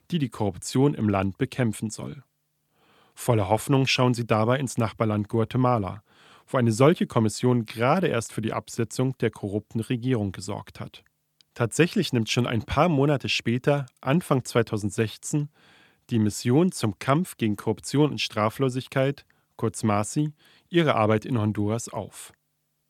die die Korruption im Land bekämpfen soll. Voller Hoffnung schauen sie dabei ins Nachbarland Guatemala, wo eine solche Kommission gerade erst für die Absetzung der korrupten Regierung gesorgt hat. Tatsächlich nimmt schon ein paar Monate später, Anfang 2016, die Mission zum Kampf gegen Korruption und Straflosigkeit, kurz Masi, ihre Arbeit in Honduras auf.